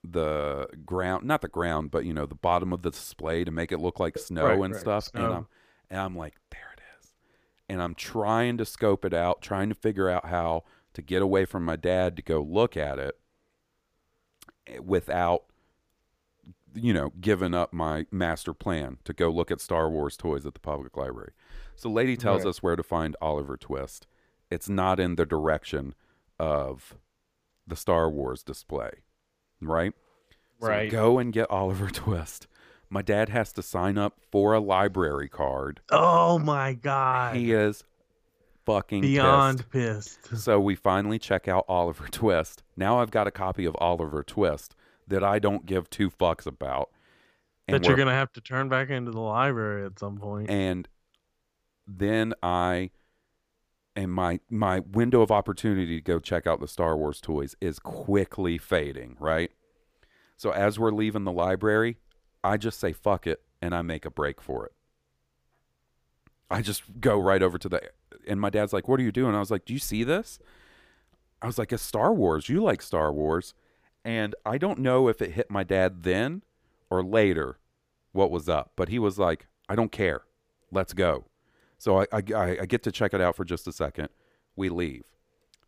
the ground not the ground but you know the bottom of the display to make it look like snow right, and right, stuff snow. And, I'm, and i'm like there it is and i'm trying to scope it out trying to figure out how to get away from my dad to go look at it without you know giving up my master plan to go look at star wars toys at the public library so lady tells right. us where to find oliver twist it's not in the direction of the star wars display right right so go and get oliver twist my dad has to sign up for a library card oh my god he is Fucking Beyond pissed. pissed. So we finally check out Oliver Twist. Now I've got a copy of Oliver Twist that I don't give two fucks about. And that we're... you're gonna have to turn back into the library at some point, and then I and my my window of opportunity to go check out the Star Wars toys is quickly fading. Right. So as we're leaving the library, I just say fuck it, and I make a break for it. I just go right over to the. And my dad's like, What are you doing? I was like, Do you see this? I was like, "A Star Wars. You like Star Wars. And I don't know if it hit my dad then or later what was up, but he was like, I don't care. Let's go. So I, I, I get to check it out for just a second. We leave.